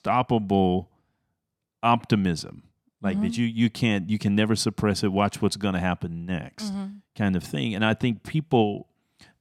optimism, like mm-hmm. that you, you can't, you can never suppress it. Watch what's going to happen next mm-hmm. kind of thing. And I think people